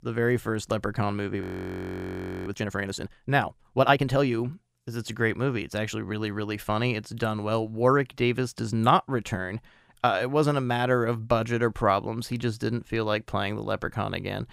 The very first Leprechaun movie with Jennifer Anderson. Now, what I can tell you is it's a great movie. It's actually really, really funny. It's done well. Warwick Davis does not return. Uh, it wasn't a matter of budget or problems. He just didn't feel like playing the Leprechaun again.